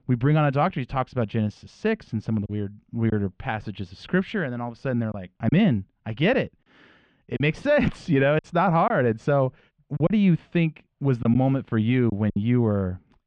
we bring on a doctor, he talks about Genesis 6 and some of the weird weirder passages of scripture and then all of a sudden they're like, "I'm in. I get it. It makes sense, you know? It's not hard." And so, what do you think was the moment for you when you were